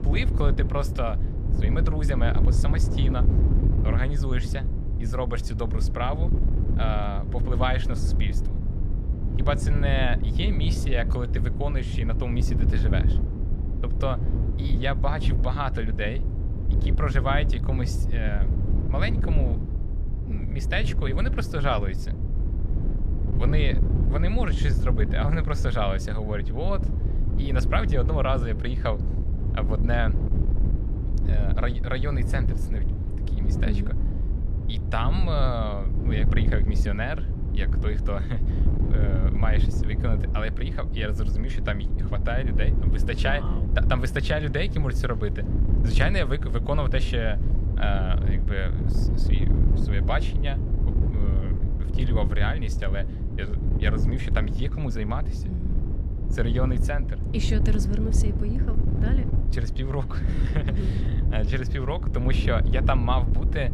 коли ти просто своїми друзями або самостійно організуєшся і зробиш цю добру справу, е, повпливаєш на суспільство? Хіба це не є місія, коли ти виконуєш її на тому місці, де ти живеш? Тобто, і я бачив багато людей, які проживають в якомусь е, маленькому містечку, і вони просто жалуються. Вони, вони можуть щось зробити, але вони просто жалуються, говорять, вот. і насправді одного разу я приїхав в одне е, рай, районний центр це навіть таке містечко. Mm-hmm. І там, е, ну, я приїхав як місіонер, як той, хто. І хто. Маєш щось виконати, але я приїхав, і я зрозумів, що там хватає людей, там вистачає та wow. там вистачає людей, які можуть це робити. Звичайно, я виконував те ще своє бачення, якби втілював в реальність. Але я, я розумів, що там є кому займатися. Mm-hmm. Це районний центр. І що ти розвернувся і поїхав далі? Через півроку mm-hmm. через півроку, тому що я там мав бути.